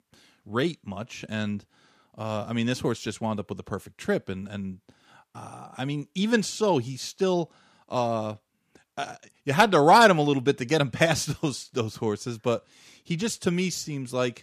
rate much, and uh, I mean, this horse just wound up with a perfect trip. And and uh, I mean, even so, he still uh, uh, you had to ride him a little bit to get him past those those horses. But he just to me seems like